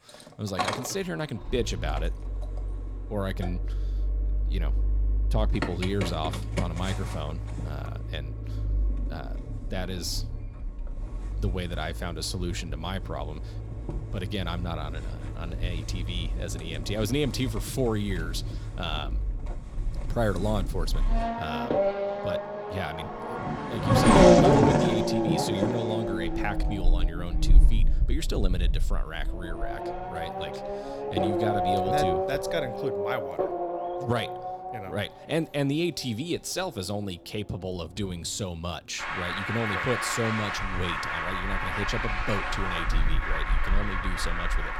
I was like, I can sit here and I can bitch about it. Or I can, you know, talk people's ears off on a microphone. Uh, and uh, that is the way that I found a solution to my problem. But again, I'm not on an uh, on ATV as an EMT. I was an EMT for four years um, prior to law enforcement. Um, but yeah, I mean, like you said, you, even with the ATV, so you're no longer a pack mule on your own two feet, but you're still limited to front rack, rear rack, right? Like, and you've got to be able that, to. That's got to include my water, right? You know, right and and the ATV itself is only capable of doing so much right you can only right. put so much weight on right you're not going to hitch up a boat to an ATV mm-hmm. right you can only do so much with it